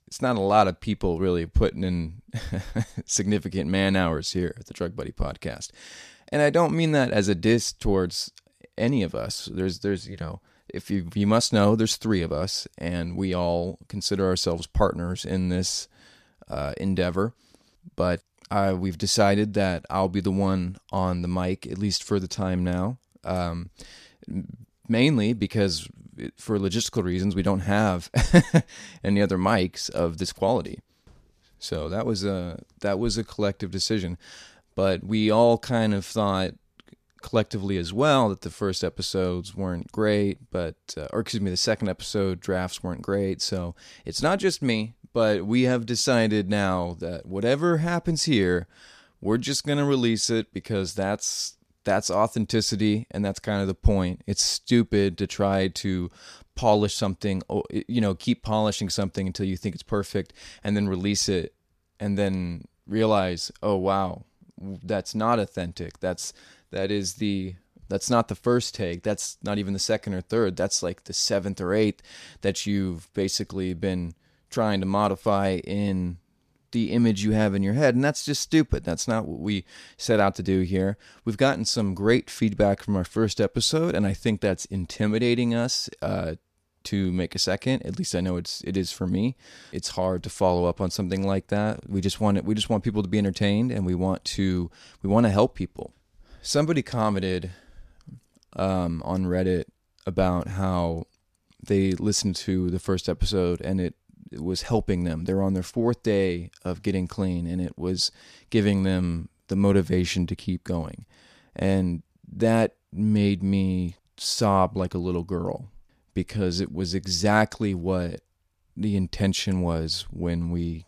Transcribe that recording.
it's not a lot of people really putting in significant man hours here at the Drug Buddy podcast. And I don't mean that as a diss towards any of us. There's there's you know if you, you must know, there's three of us, and we all consider ourselves partners in this uh, endeavor. But I, we've decided that I'll be the one on the mic, at least for the time now. Um, mainly because, it, for logistical reasons, we don't have any other mics of this quality. So that was a that was a collective decision. But we all kind of thought collectively as well that the first episodes weren't great but uh, or excuse me the second episode drafts weren't great so it's not just me but we have decided now that whatever happens here we're just going to release it because that's that's authenticity and that's kind of the point it's stupid to try to polish something you know keep polishing something until you think it's perfect and then release it and then realize oh wow that's not authentic that's that is the that's not the first take that's not even the second or third that's like the seventh or eighth that you've basically been trying to modify in the image you have in your head and that's just stupid that's not what we set out to do here we've gotten some great feedback from our first episode and i think that's intimidating us uh, to make a second at least i know it's it is for me it's hard to follow up on something like that we just want it. we just want people to be entertained and we want to we want to help people Somebody commented um, on Reddit about how they listened to the first episode and it, it was helping them. They're on their fourth day of getting clean and it was giving them the motivation to keep going. And that made me sob like a little girl because it was exactly what the intention was when we